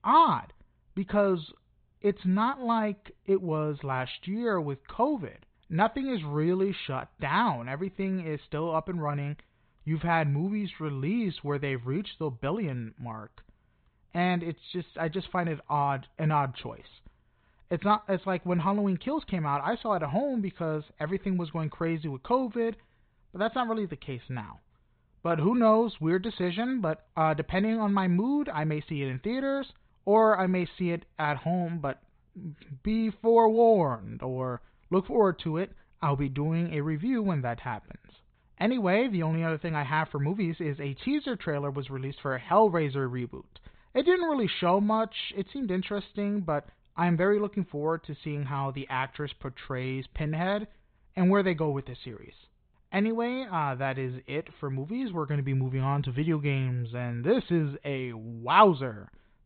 odd because it's not like it was last year with COVID nothing is really shut down everything is still up and running you've had movies released where they've reached the billion mark and it's just i just find it odd an odd choice it's not it's like when halloween kills came out i saw it at home because everything was going crazy with covid but that's not really the case now but who knows weird decision but uh depending on my mood i may see it in theaters or i may see it at home but be forewarned or look forward to it i'll be doing a review when that happens anyway the only other thing i have for movies is a teaser trailer was released for a hellraiser reboot it didn't really show much it seemed interesting but i am very looking forward to seeing how the actress portrays pinhead and where they go with the series anyway uh, that is it for movies we're going to be moving on to video games and this is a wowzer